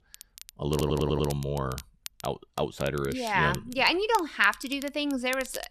a little more Outsider yeah, yeah, and you don't have to do the things. There was